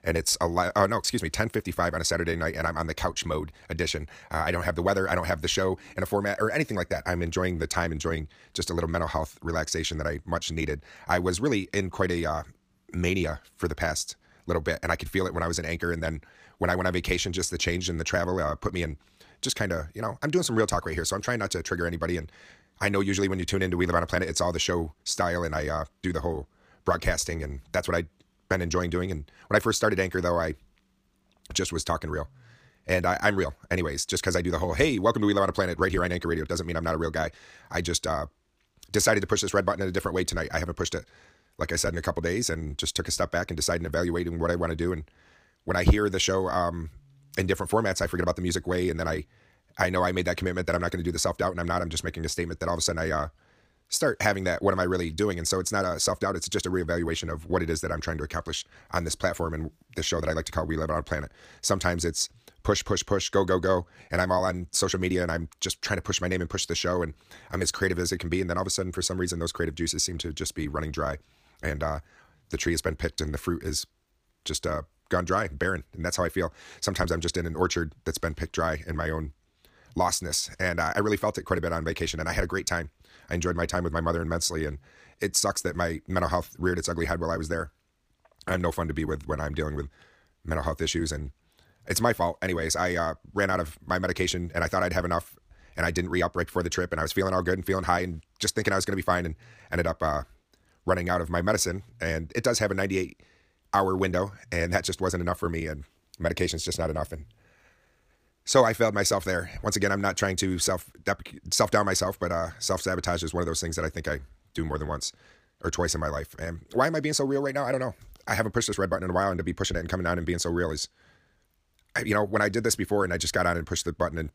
and it's a lot oh uh, no excuse me 10.55 on a saturday night and i'm on the couch mode edition uh, i don't have the weather i don't have the show in a format or anything like that i'm enjoying the time enjoying just a little mental health relaxation that i much needed i was really in quite a uh, mania for the past little bit and i could feel it when i was in anchor and then when I went on vacation, just the change and the travel uh, put me in just kind of, you know, I'm doing some real talk right here. So I'm trying not to trigger anybody. And I know usually when you tune into We Live on a Planet, it's all the show style. And I uh, do the whole broadcasting, and that's what I've been enjoying doing. And when I first started Anchor, though, I just was talking real. And I, I'm real anyways just because i do the whole hey welcome to we live on a planet right here on anchor radio doesn't mean i'm not a real guy i just uh, decided to push this red button in a different way tonight i haven't pushed it like i said in a couple days and just took a step back and decided and evaluating what i want to do and when i hear the show um, in different formats i forget about the music way and then i I know I made that commitment that I'm not going to do the self-doubt and I'm not, I'm just making a statement that all of a sudden I uh, start having that, what am I really doing? And so it's not a self-doubt, it's just a reevaluation of what it is that I'm trying to accomplish on this platform and this show that I like to call We Live On A Planet. Sometimes it's push, push, push, go, go, go. And I'm all on social media and I'm just trying to push my name and push the show. And I'm as creative as it can be, and then all of a sudden, for some reason, those creative juices seem to just be running dry, and uh, the tree has been picked, and the fruit is just uh, gone dry, barren, and that's how I feel. Sometimes I'm just in an orchard that's been picked dry in my own lostness, and uh, I really felt it quite a bit on vacation, and I had a great time. I enjoyed my time with my mother immensely, and it sucks that my mental health reared its ugly head while i was there. i'm no fun to be with when i'm dealing with mental health issues. and it's my fault. anyways, i uh, ran out of my medication and i thought i'd have enough. and i didn't re-up right before the trip. and i was feeling all good and feeling high and just thinking i was going to be fine. and ended up uh, running out of my medicine. and it does have a 98. 98- hour window and that just wasn't enough for me and medication is just not enough and so i failed myself there once again i'm not trying to self self down myself but uh, self-sabotage is one of those things that i think i do more than once or twice in my life and why am i being so real right now i don't know i haven't pushed this red button in a while and to be pushing it and coming on and being so real is you know, when I did this before and I just got on and pushed the button and